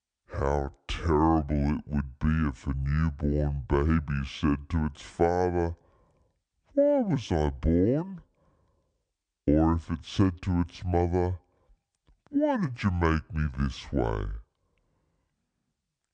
How terrible it would be if a newborn baby said to its father, Why was I born? Or if it said to its mother, Why did you make me this way?